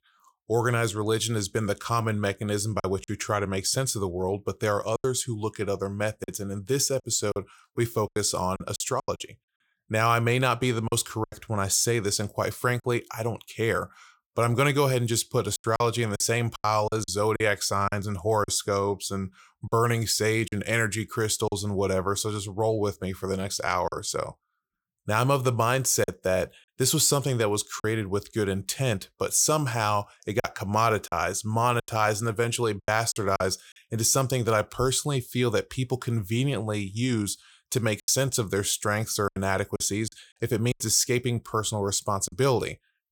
Organized religion has been the common mechanism by which we try to make sense of the world, but there are others who look at other methods, and in this episode, we focus on astrology. Now, I may not be the most correct when I say this, and quite frankly, I don't care. But I'm going to go ahead and just put astrology in the same pile as zodiac signs and horoscopes and burning sage and energy crystals and whatever. So just roll with me for the next hour or so. Now, I'm of the mindset that this was something that was created with good intent, but somehow it got commoditized, monetized, and eventually bastardized into something that I personally feel that people conveniently use to make sense of their strengths or inadequacies if it means escaping personal responsibility.